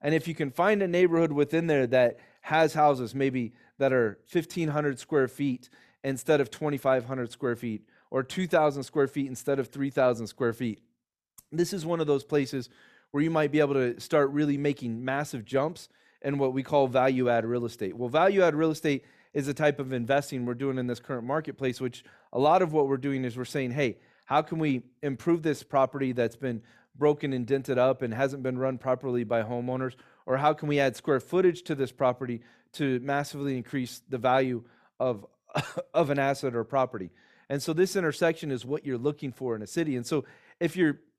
and if you can find a neighborhood within there that has houses maybe that are 1500 square feet instead of 2500 square feet or 2000 square feet instead of 3000 square feet this is one of those places where you might be able to start really making massive jumps in what we call value add real estate well value add real estate is a type of investing we're doing in this current marketplace, which a lot of what we're doing is we're saying, hey, how can we improve this property that's been broken and dented up and hasn't been run properly by homeowners? Or how can we add square footage to this property to massively increase the value of, of an asset or property? And so this intersection is what you're looking for in a city. And so if you're